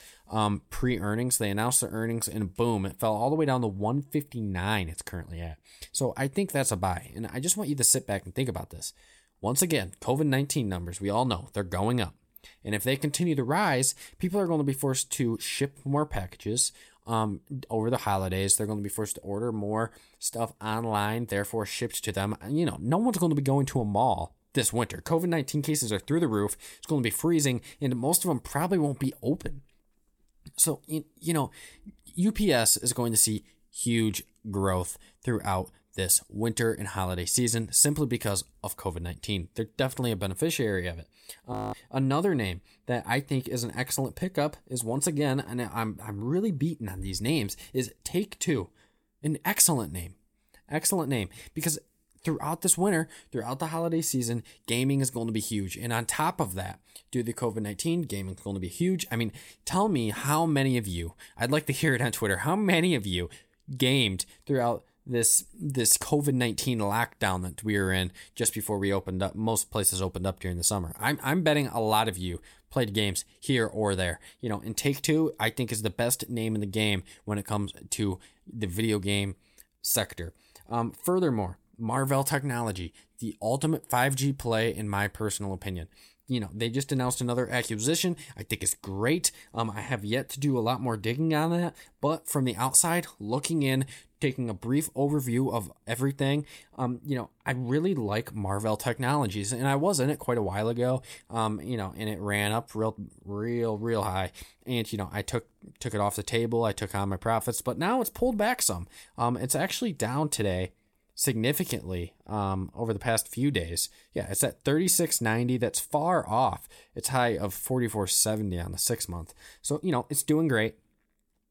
Um pre-earnings. They announced the earnings and boom, it fell all the way down to 159 it's currently at. So I think that's a buy. And I just want you to sit back and think about this. Once again, COVID 19 numbers, we all know they're going up. And if they continue to rise, people are going to be forced to ship more packages um over the holidays. They're going to be forced to order more stuff online, therefore shipped to them. And, you know, no one's going to be going to a mall this winter. COVID 19 cases are through the roof. It's going to be freezing, and most of them probably won't be open. So, you know, UPS is going to see huge growth throughout this winter and holiday season simply because of COVID 19. They're definitely a beneficiary of it. Um, another name that I think is an excellent pickup is once again, and I'm, I'm really beaten on these names, is Take Two. An excellent name. Excellent name because throughout this winter throughout the holiday season gaming is going to be huge and on top of that due to the COVID-19 gaming is going to be huge I mean tell me how many of you I'd like to hear it on Twitter how many of you gamed throughout this this COVID-19 lockdown that we were in just before we opened up most places opened up during the summer I'm, I'm betting a lot of you played games here or there you know and Take-Two I think is the best name in the game when it comes to the video game sector um, furthermore marvel technology the ultimate 5g play in my personal opinion you know they just announced another acquisition i think it's great um, i have yet to do a lot more digging on that but from the outside looking in taking a brief overview of everything um, you know i really like marvel technologies and i was in it quite a while ago um, you know and it ran up real real real high and you know i took took it off the table i took on my profits but now it's pulled back some um, it's actually down today significantly um over the past few days yeah it's at 3690 that's far off it's high of 4470 on the sixth. month so you know it's doing great